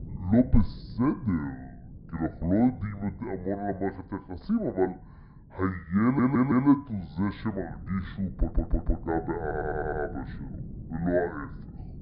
לא בסדר, כי אנחנו לא יודעים המון על המערכת היחסים אבל הילד הוא זה שמרגיש שהוא פגע באבא שלו ולא ההפך.